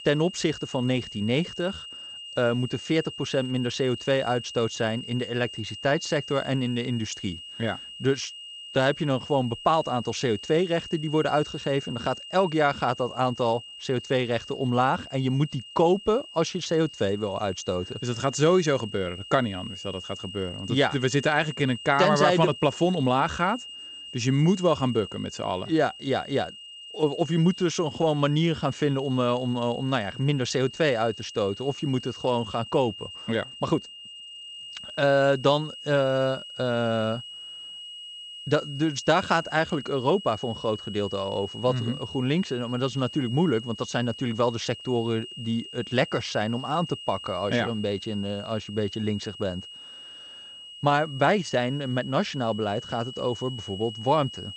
ten opzichte van 1990 uh, moet de 40% minder CO2 uitstoot zijn in de elektriciteitssector en in de industrie. Ja, dus. Daar heb je dan gewoon een bepaald aantal CO2-rechten die worden uitgegeven. En dan gaat elk jaar gaat dat aantal CO2-rechten omlaag. En je moet die kopen als je CO2 wil uitstoten. Dus dat gaat sowieso gebeuren. Dat kan niet anders dat dat gaat gebeuren. Want het, ja. We zitten eigenlijk in een kamer Tenzij waarvan de... het plafond omlaag gaat. Dus je moet wel gaan bukken met z'n allen. Ja, ja, ja. Of, of je moet dus gewoon manieren gaan vinden om, uh, om, uh, om nou ja, minder CO2 uit te stoten. Of je moet het gewoon gaan kopen. Ja. Maar goed. Uh, dan... Uh, uh... Dus daar gaat eigenlijk Europa voor een groot gedeelte over wat mm-hmm. groenlinks is. Maar dat is natuurlijk moeilijk, want dat zijn natuurlijk wel de sectoren die het lekkerst zijn om aan te pakken als ja. je een beetje in de, als je een beetje linksig bent. Maar wij zijn met nationaal beleid gaat het over bijvoorbeeld warmte,